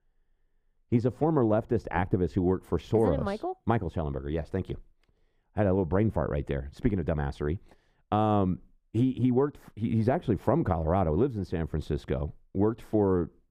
he's a former leftist activist who worked for soros michael? michael schellenberger yes thank you i had a little brain fart right there speaking of dumbassery um, he, he worked f- he's actually from colorado lives in san francisco worked for